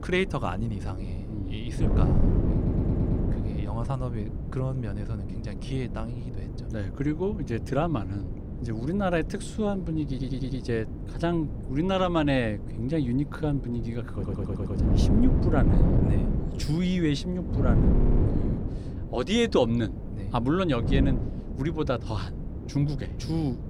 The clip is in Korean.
크리에이터가 아닌 이상에 음. 있을까 그게 영화 산업의 그런 면에서는 굉장히 기회의 땅이기도 했죠 네 그리고 이제 드라마는 이제 우리나라의 특수한 분위기 이제 가장 우리나라만의 굉장히 유니크한 분위기가 그거잖아요 16부라는 네. 주의외 16부라는 그 어디에도 없는 네. 아 물론 여기에는 우리보다 더한 중국의 음.